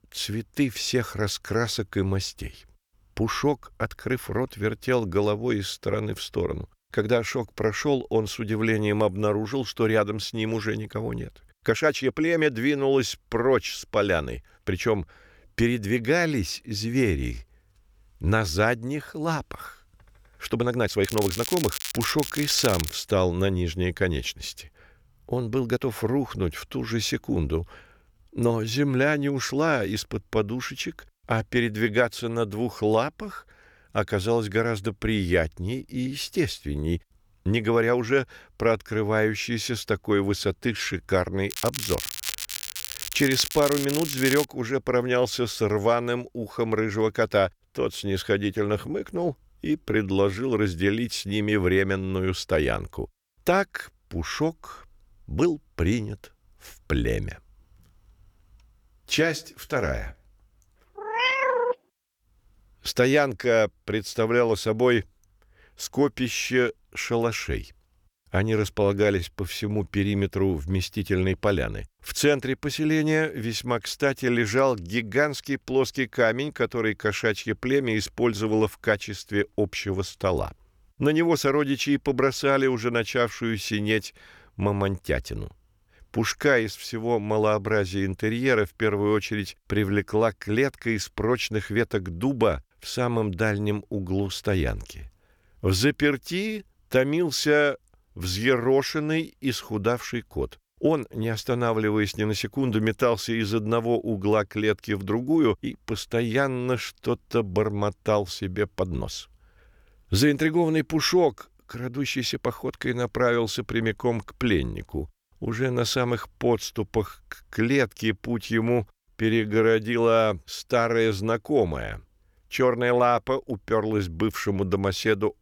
цветы всех раскрасок и мастей. Пушок, открыв рот, вертел головой из стороны в сторону. Когда шок прошел, он с удивлением обнаружил, что рядом с ним уже никого нет. Кошачье племя двинулось прочь с поляной, причем передвигались звери на задних лапах. Чтобы нагнать своих новых знакомых, Пушок и сам встал на нижние конечности. Он был готов рухнуть в ту же секунду, но земля не ушла из-под подушечек, а передвигаться на двух лапах оказалось гораздо приятнее и естественнее не говоря уже про открывающийся с такой высоты шикарный обзор. Через пару минут зверек уже поравнялся с рваным ухом рыжего кота. Тот снисходительно хмыкнул и предложил разделить с ними временную стоянку. Так Пушок был принят в племя. Часть вторая. Стоянка представляла собой скопище шалашей. Они располагались по всему периметру вместительной поляны. В центре поселения весьма кстати лежал гигантский плоский камень, который кошачье племя использовало в качестве общего стола. На него сородичи и побросали уже начавшую синеть мамонтятину. Пушка из всего малообразия интерьера в первую очередь привлекла клетка из прочных веток дуба в самом дальнем углу стоянки. В запертии томился взъерошенный и схудавший кот. Он, не останавливаясь ни на секунду, метался из одного угла клетки в другую и постоянно что-то бормотал себе под нос. Заинтригованный пушок, крадущийся походкой, направился прямиком к пленнику. Уже на самых подступах к клетке путь ему перегородила старая знакомая — Черная лапа уперлась бывшему домоседу